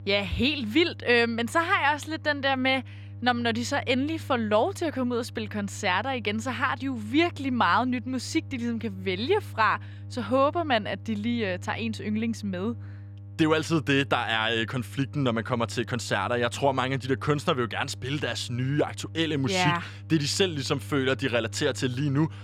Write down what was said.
Ja, helt vildt. Øh, men så har jeg også lidt den der med... Når, når de så endelig får lov til at komme ud og spille koncerter igen, så har de jo virkelig meget nyt musik, de ligesom kan vælge fra. Så håber man, at de lige uh, tager ens yndlings med det er jo altid det, der er øh, konflikten, når man kommer til koncerter. Jeg tror, mange af de der kunstnere vil jo gerne spille deres nye, aktuelle musik. Det yeah. Det de selv ligesom føler, de relaterer til lige nu. Mm.